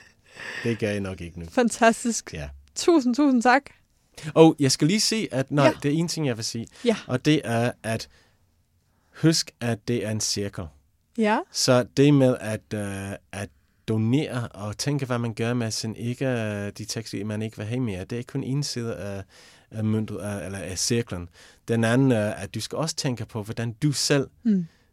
det gør jeg nok ikke nu. Fantastisk. Ja. Tusind, tusind tak. Og oh, jeg skal lige se, at nej, ja. det er en ting, jeg vil sige. Ja. Og det er, at husk, at det er en cirkel. Ja. Så det med at, at donere og tænke, hvad man gør med sin ikke de tekster, man ikke vil have mere, det er ikke kun en side af, af myndet, eller af cirklen. Den anden er, at du skal også tænke på, hvordan du selv